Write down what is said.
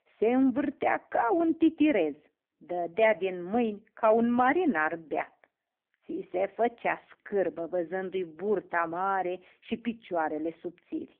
se învârtea ca un titirez, dădea din mâini ca un marinar beat. Ți se făcea scârbă văzându-i burta mare și picioarele subțiri.